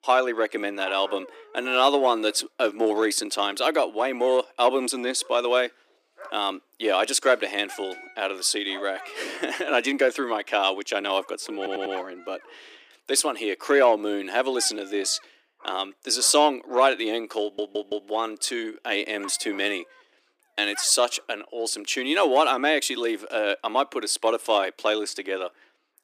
Highly recommend that album. And another one that's of more recent times. I got way more albums than this, by the way. Um, yeah, I just grabbed a handful out of the CD rack, and I didn't go through my car, which I know I've got some more in. But this one here, Creole Moon, have a listen to this. Um, there's a song right at the end called "One Two A.M.'s Too Many," and it's such an awesome tune. You know what? I may actually leave. A, I might put a Spotify playlist together,